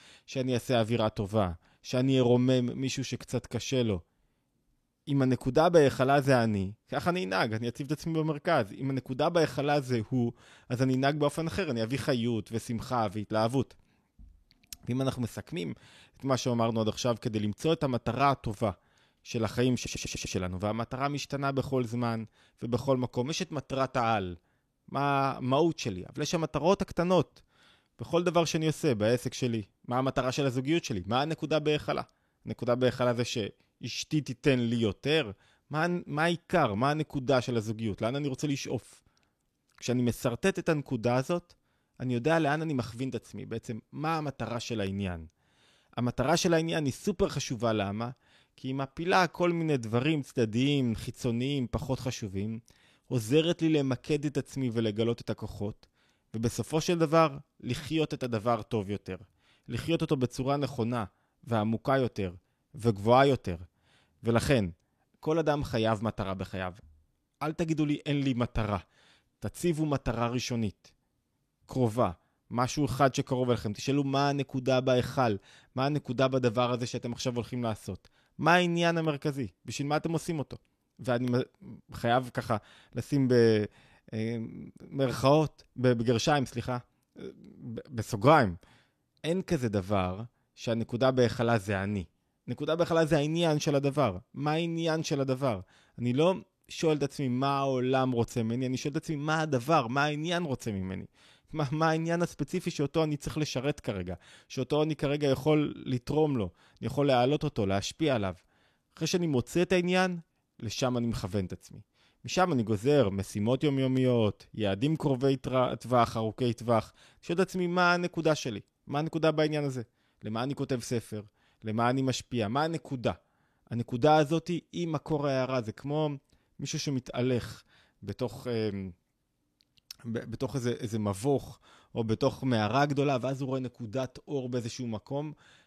שאני אעשה אווירה טובה, שאני ארומם מישהו שקצת קשה לו. אם הנקודה בהיכלה זה אני, ככה אני אנהג, אני אציב את עצמי במרכז. אם הנקודה בהיכלה זה הוא, אז אני אנהג באופן אחר, אני אביא חיות ושמחה והתלהבות. ואם אנחנו מסכמים את מה שאמרנו עד עכשיו, כדי למצוא את המטרה הטובה של החיים שלנו, והמטרה משתנה בכל זמן ובכל מקום. יש את מטרת העל, מה המהות שלי, אבל יש המטרות הקטנות בכל דבר שאני עושה בעסק שלי. מה המטרה של הזוגיות שלי? מה הנקודה בהיכלה? הנקודה בהיכלה זה ש... אשתי תיתן לי יותר? מה, מה העיקר? מה הנקודה של הזוגיות? לאן אני רוצה לשאוף? כשאני מסרטט את הנקודה הזאת, אני יודע לאן אני מכווין את עצמי. בעצם, מה המטרה של העניין? המטרה של העניין היא סופר חשובה, למה? כי היא מפילה כל מיני דברים צדדיים, חיצוניים, פחות חשובים. עוזרת לי למקד את עצמי ולגלות את הכוחות, ובסופו של דבר, לחיות את הדבר טוב יותר. לחיות אותו בצורה נכונה ועמוקה יותר. וגבוהה יותר. ולכן, כל אדם חייב מטרה בחייו. אל תגידו לי, אין לי מטרה. תציבו מטרה ראשונית, קרובה, משהו אחד שקרוב אליכם. תשאלו, מה הנקודה בהיכל? מה הנקודה בדבר הזה שאתם עכשיו הולכים לעשות? מה העניין המרכזי? בשביל מה אתם עושים אותו? ואני חייב ככה לשים במרכאות, בגרשיים, סליחה, בסוגריים. אין כזה דבר שהנקודה בהיכלה זה אני. נקודה בכלל זה העניין של הדבר. מה העניין של הדבר? אני לא שואל את עצמי מה העולם רוצה ממני, אני שואל את עצמי מה הדבר, מה העניין רוצה ממני. מה, מה העניין הספציפי שאותו אני צריך לשרת כרגע, שאותו אני כרגע יכול לתרום לו, אני יכול להעלות אותו, להשפיע עליו. אחרי שאני מוצא את העניין, לשם אני מכוון את עצמי. משם אני גוזר משימות יומיומיות, יעדים קרובי טווח, ארוכי טווח. אני שואל את עצמי מה הנקודה שלי, מה הנקודה בעניין הזה? למה אני כותב ספר? למה אני משפיע? מה הנקודה? הנקודה הזאת היא, היא מקור ההערה. זה כמו מישהו שמתהלך בתוך אה, ב- איזה, איזה מבוך או בתוך מערה גדולה, ואז הוא רואה נקודת אור באיזשהו מקום.